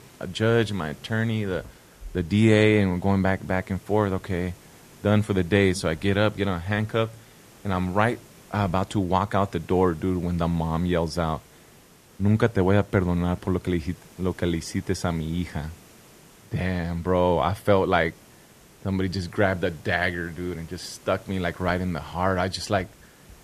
a judge my attorney the the da and we're going back back and forth okay Done for the day, so I get up, get on a handcuff, and I'm right uh, about to walk out the door, dude, when the mom yells out Nunca te voy a perdonar por lo que le, le hiciste a mi hija. Damn bro, I felt like somebody just grabbed a dagger, dude, and just stuck me like right in the heart. I just like